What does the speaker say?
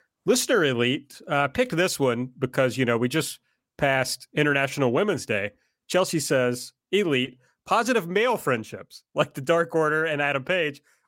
Listener, elite uh, picked this one because you know we just passed International Women's Day. Chelsea says, "Elite positive male friendships like the Dark Order and Adam Page